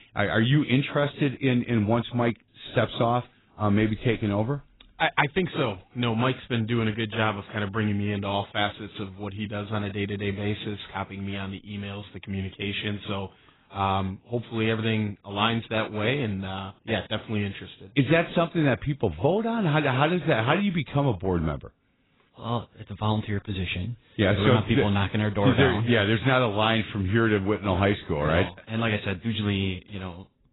are you interested in in once Mike steps off, uh, maybe taking over? I, I think so. No, Mike's been doing a good job of kind of bringing me into all facets of what he does on a day-to-day basis, copying me on the emails, the communication. So. Um, Hopefully everything aligns that way, and uh, yeah, definitely interested. Is that something that people vote on? How, how does that? How do you become a board member? Well, it's a volunteer position. Yeah, so, so we don't have the, people knocking our door down. Yeah, there's not a line from here to Whitnall High School, right? No. And like I said, usually, you know,